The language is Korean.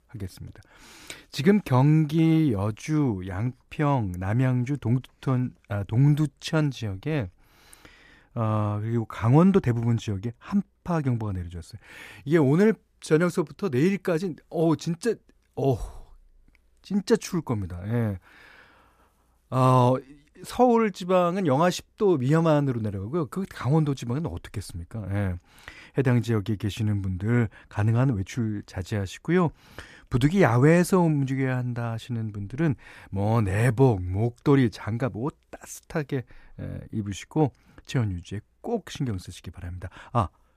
하겠습니다 지금 경기, 여주, 양평 남양주, 동두천, 아, 동두천 지역에 어, 그리고 강원도 대부분 지역에 한파경보가 내려졌어요 이게 오늘 저녁서부터 내일까지 어, 진짜, 어, 진짜 추울 겁니다. 예. 어, 서울지방은 영하 10도 위험한으로 내려가고요. 그 강원도 지방은 어떻겠습니까? 예. 해당 지역에 계시는 분들 가능한 외출 자제하시고요. 부득이 야외에서 움직여야 한다 하시는 분들은 뭐 내복, 목도리, 장갑, 옷 따뜻하게 입으시고 체온 유지에 꼭 신경 쓰시기 바랍니다. 아,